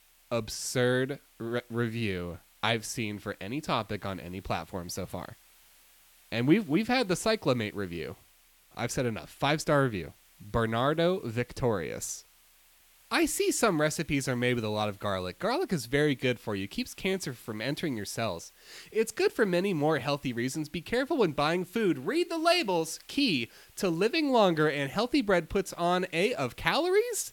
absurd re- review I've seen for any topic on any platform so far. And we've, we've had the Cyclamate review. I've said enough. Five star review. Bernardo Victorious. I see some recipes are made with a lot of garlic. Garlic is very good for you, keeps cancer from entering your cells. It's good for many more healthy reasons. Be careful when buying food. Read the labels. Key to living longer and healthy bread puts on a of calories?